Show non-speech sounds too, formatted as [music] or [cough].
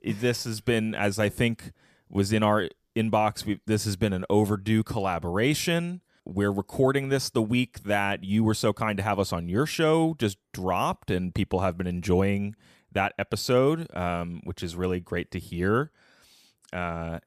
[laughs] this has been as i think was in our inbox we, this has been an overdue collaboration we're recording this the week that you were so kind to have us on your show just dropped and people have been enjoying that episode um, which is really great to hear uh,